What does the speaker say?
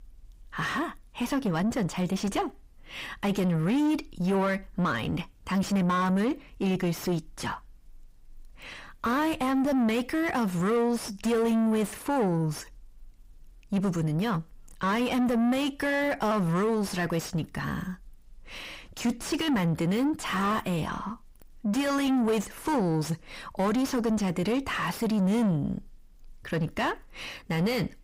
하하. 해석이 완전 잘 되시죠? I can read your mind. 당신의 마음을 읽을 수 있죠. I am the maker of rules dealing with fools. 이 부분은요, I am the maker of rules라고 했으니까. 규칙을 만드는 자예요. dealing with fools. 어리석은 자들을 다스리는. 그러니까 나는